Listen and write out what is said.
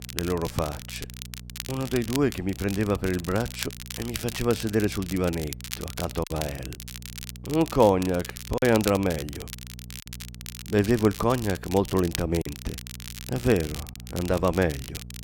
le loro facce. Uno dei due che mi prendeva per il braccio e mi faceva sedere sul divanetto accanto a Gael. "Un cognac, poi andrà meglio." Bevevo il cognac molto lentamente. È vero, andava meglio.